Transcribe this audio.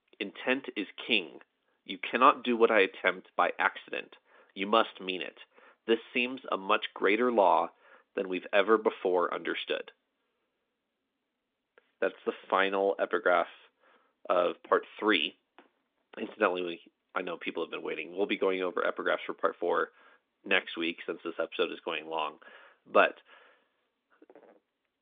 Intent is king. You cannot do what I attempt by accident. You must mean it. This seems a much greater law than we've ever before understood. That's the final epigraph of part three. Incidentally, we, I know people have been waiting. We'll be going over epigraphs for part four next week since this episode is going long but